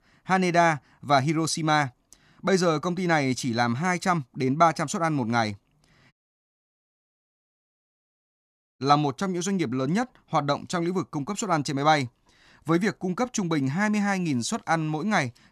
Haneda và Hiroshima. Bây giờ công ty này chỉ làm 200 đến 300 suất ăn một ngày. là một trong những doanh nghiệp lớn nhất hoạt động trong lĩnh vực cung cấp suất ăn trên máy bay. Với việc cung cấp trung bình 22.000 suất ăn mỗi ngày